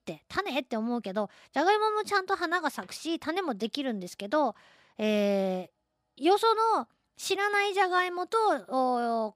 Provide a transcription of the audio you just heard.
て種って思うけどじゃがいももちゃんと花が咲くし種もできるんですけど、えー、よその知らないじゃがいもと